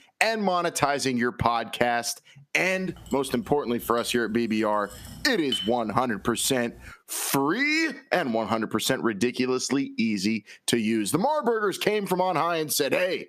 and monetizing your podcast. And most importantly for us here at BBR, it is 100% free and 100% ridiculously easy to use. The Marburgers came from on high and said, Hey,